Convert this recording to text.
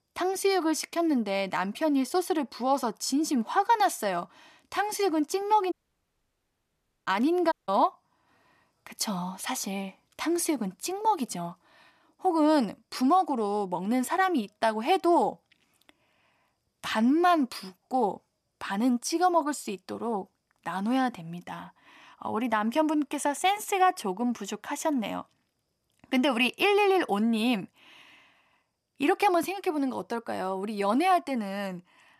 탕수육을 시켰는데 남편이 소스를 부어서 진심 화가 났어요. 탕수육은 찍먹인데 아닌가요? 그쵸. 사실, 탕수육은 찍먹이죠. 혹은 부먹으로 먹는 사람이 있다고 해도, 반만 붓고 반은 찍어 먹을 수 있도록 나눠야 됩니다. 우리 남편분께서 센스가 조금 부족하셨네요. 근데 우리 1115님, 이렇게 한번 생각해보는 거 어떨까요? 우리 연애할 때는